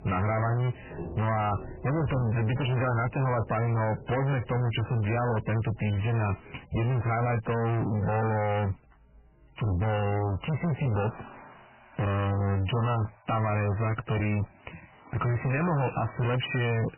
nahrávaní. No a nebudem to bytočne ďalej naťahovať Palino, poďme k tomu, čo sa dialo tento týždeň a jedným z highlightov bolo bol tisíci bod uh, Johna Tavaresa, ktorý akože si nemohol asi lepšie